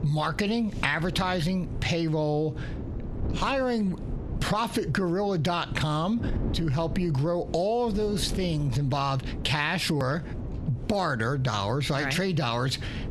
marketing, advertising, payroll, hiring, profitgorilla.com to help you grow all of those things involve cash or barter dollars, right, right. trade dollars,